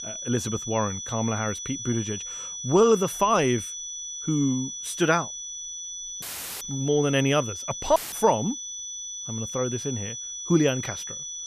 elizabeth warren kamala harris pete buttigieg were the five who stood out right more than any others apart from i'm going to throw this in here julian castro